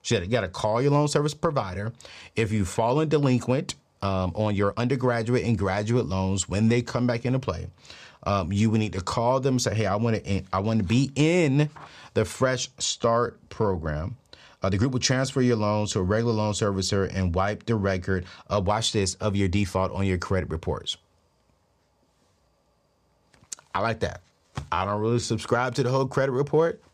So you gotta call your loan service provider. If you've fallen delinquent um, on your undergraduate and graduate loans when they come back into play, um, you would need to call them and say, hey, I wanna, in- I wanna be in the Fresh Start program. Uh, the group will transfer your loans to a regular loan servicer and wipe the record. Of, watch this of your default on your credit reports. I like that. I don't really subscribe to the whole credit report,